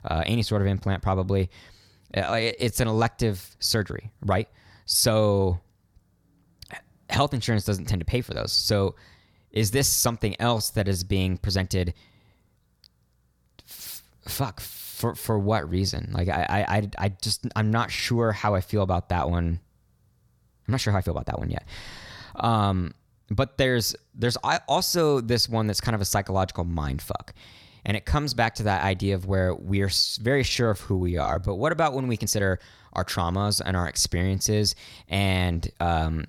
any sort of implant probably. It's an elective surgery, right? So health insurance doesn't tend to pay for those. So is this something else that is being presented? fuck for for what reason like I, I i just i'm not sure how i feel about that one i'm not sure how i feel about that one yet um but there's there's i also this one that's kind of a psychological mind fuck and it comes back to that idea of where we're very sure of who we are but what about when we consider our traumas and our experiences and um